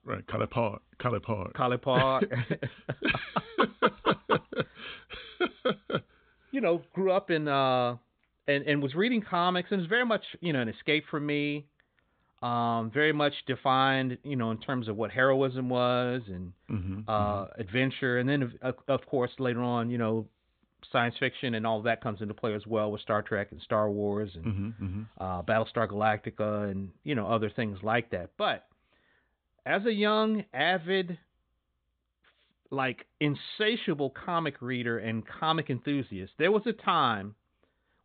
Right, College Park. College Park. College Park. you know grew up in uh and, and was reading comics and was very much you know an escape for me um very much defined you know in terms of what heroism was and mm-hmm, uh, mm-hmm. adventure and then of, of course later on you know science fiction and all that comes into play as well with star trek and star wars and mm-hmm, mm-hmm. Uh, battlestar galactica and you know other things like that but as a young avid like insatiable comic reader and comic enthusiast there was a time